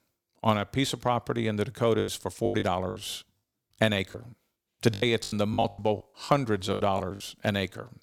on a piece of property in the Dakotas for $40 an acre. Today it's in the multiple hundreds of dollars an acre,